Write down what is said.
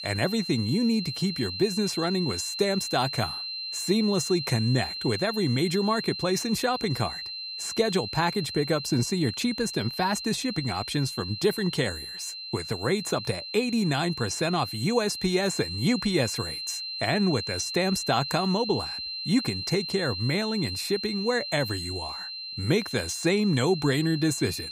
and everything you need to keep your business running with Stamps.com. Seamlessly connect with every major marketplace and shopping cart. Schedule package pickups and see your cheapest and fastest shipping options from different carriers. With rates up to 89% off USPS and UPS rates. And with the Stamps.com mobile app, you can take care of mailing and shipping wherever you are. Make the same no brainer decision